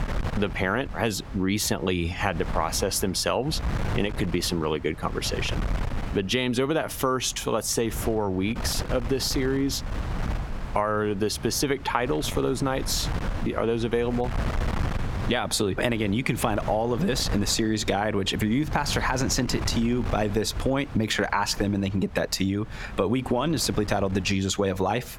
the parent has recently had to process themselves and it could be some really good conversation but James over that first let's say 4 weeks of this series are the specific titles for those nights are those available yeah, absolutely. And again, you can find all of this in the series guide, which if your youth pastor hasn't sent it to you by this point, make sure to ask them and they can get that to you. But week 1 is simply titled The Jesus Way of Life,